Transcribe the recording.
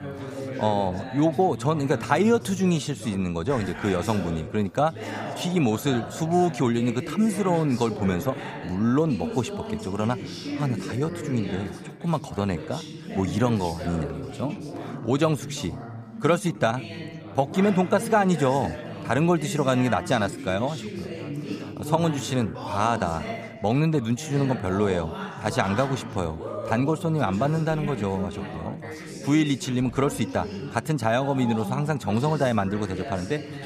어 요거 전 그러니까 다이어트 중이실 수 있는 거죠. 이제 그 여성분이 그러니까 튀김옷을 수북히 올려 있는 그 탐스러운 걸 보면서 물론 먹고 싶었겠죠. 그러나 하나 아, 다이어트 중인데 요거 조금만 걷어낼까? 뭐 이런 거 아니냐는 거죠. 오정숙 씨, 그럴 수 있다. 벗기면 돈가스가 아니죠. 다른 걸 드시러 가는 게 낫지 않았을까요? 하셨고요. 성은주 씨는 과하다. 먹는데 눈치 주는 건 별로예요. 다시 안 가고 싶어요. 단골손님 안 받는다는 거죠. 하셨고요. 9127 님은 그럴 수 있다. 같은 자영업인으로서 항상 정성을 다해 만들고 대접하는데